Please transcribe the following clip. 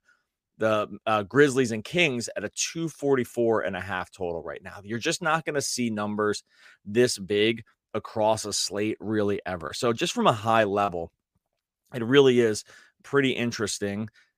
the uh, Grizzlies and Kings at a 244 and a half total right now. You're just not going to see numbers this big across a slate really ever. So, just from a high level, it really is pretty interesting